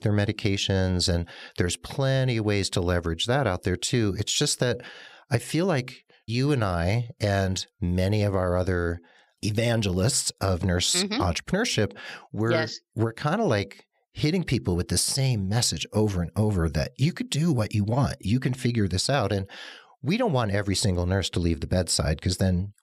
their medications. And there's plenty of ways to leverage that out there, too. It's just that I feel like you and I, and many of our other evangelists of nurse mm-hmm. entrepreneurship, we're, yes. we're kind of like, Hitting people with the same message over and over that you could do what you want. You can figure this out. And we don't want every single nurse to leave the bedside because then